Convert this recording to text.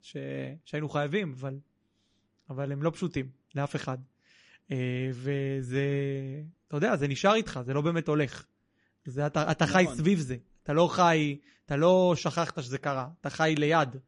שהיינו חייבים, אבל הם לא פשוטים לאף אחד. Uh, וזה, אתה יודע, זה נשאר איתך, זה לא באמת הולך. זה, אתה, אתה נכון. חי סביב זה. אתה לא חי, אתה לא שכחת שזה קרה. אתה חי ליד.